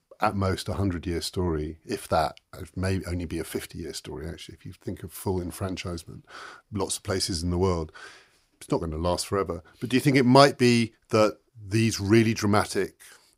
at most a 100 year story if that it may only be a 50 year story actually if you think of full enfranchisement lots of places in the world it's not going to last forever. but do you think it might be that these really dramatic